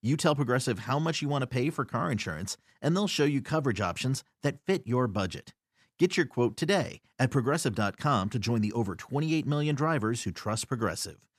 You tell Progressive how much you want to pay for car insurance, and they'll show you coverage options that fit your budget. Get your quote today at progressive.com to join the over 28 million drivers who trust Progressive.